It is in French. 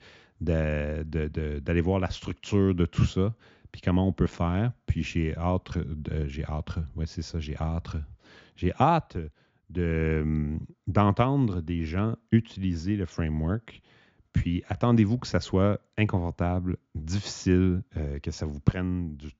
de, de, de, d'aller voir la structure de tout ça, puis comment on peut faire. Puis j'ai hâte, de, j'ai hâte, de, ouais c'est ça, j'ai hâte, j'ai hâte de, d'entendre des gens utiliser le framework. Puis attendez-vous que ça soit inconfortable, difficile, euh, que ça vous prenne du